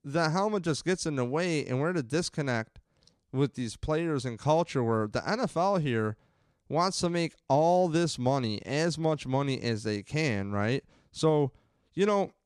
the helmet just gets in the way and we're to disconnect with these players and culture where the nfl here wants to make all this money as much money as they can right so you know